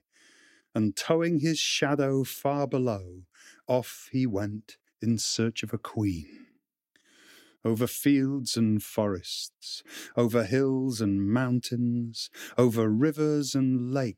And towing his shadow far below, off he went in search of a queen. Over fields and forests, over hills and mountains, over rivers and